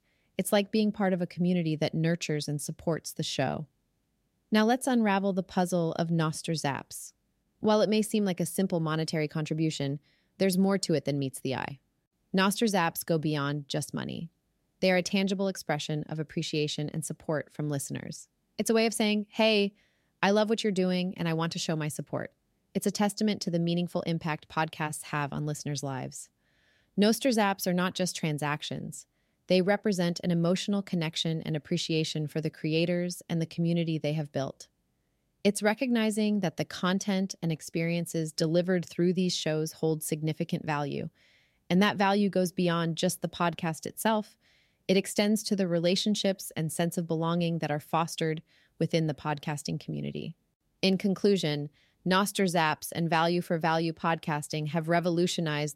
It's like being part of a community that nurtures and supports the show. Now let's unravel the puzzle of Noster Zaps. While it may seem like a simple monetary contribution, there's more to it than meets the eye. Noster Zaps go beyond just money. They are a tangible expression of appreciation and support from listeners. It's a way of saying, "Hey, I love what you're doing and I want to show my support." It's a testament to the meaningful impact podcasts have on listeners' lives. Noster's apps are not just transactions. They represent an emotional connection and appreciation for the creators and the community they have built. It's recognizing that the content and experiences delivered through these shows hold significant value, and that value goes beyond just the podcast itself it extends to the relationships and sense of belonging that are fostered within the podcasting community in conclusion noster's apps and value for value podcasting have